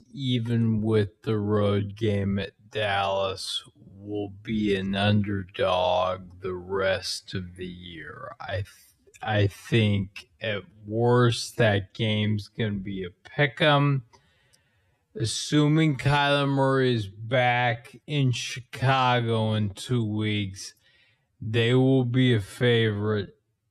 even with the road game at Dallas, will be an underdog the rest of the year. I th- I think at worst that game's going to be a pick 'em. Assuming Kyler Murray is back in Chicago in two weeks, they will be a favorite.